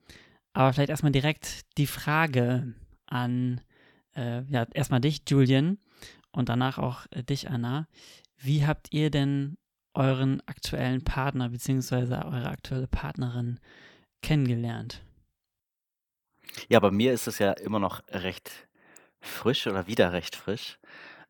Aber vielleicht erstmal direkt die Frage an, äh, ja, erstmal dich, Julian, und danach auch äh, dich, Anna. Wie habt ihr denn euren aktuellen Partner, beziehungsweise eure aktuelle Partnerin, kennengelernt? Ja, bei mir ist es ja immer noch recht frisch oder wieder recht frisch.